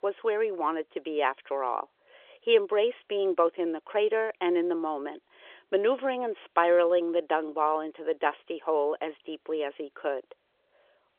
was where he wanted to be after all. He embraced being both in the crater and in the moment, maneuvering and spiraling the dung ball into the dusty hole as deeply as he could.